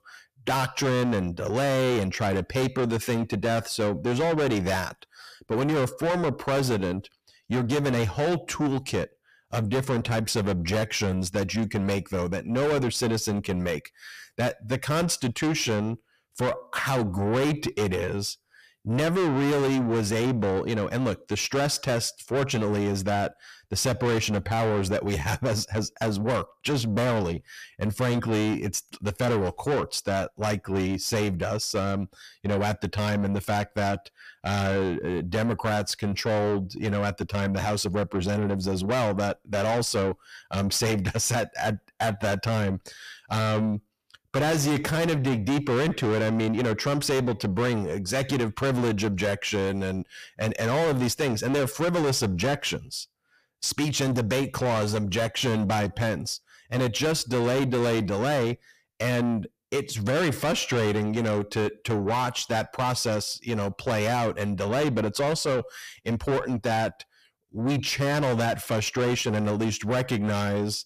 doctrine and delay and try to paper the thing to death. So there's already that. But when you're a former president, you're given a whole toolkit of different types of objections that you can make, though, that no other citizen can make. That the Constitution, for how great it is, never really was able, you know, and look, the stress test, fortunately, is that. The separation of powers that we have has, has has worked just barely, and frankly, it's the federal courts that likely saved us. Um, you know, at the time, and the fact that uh, Democrats controlled, you know, at the time, the House of Representatives as well—that that also um, saved us at at, at that time. Um, but as you kind of dig deeper into it, I mean, you know, Trump's able to bring executive privilege objection and and and all of these things, and they're frivolous objections speech and debate clause objection by pence and it just delayed delay delay and it's very frustrating you know to to watch that process you know play out and delay but it's also important that we channel that frustration and at least recognize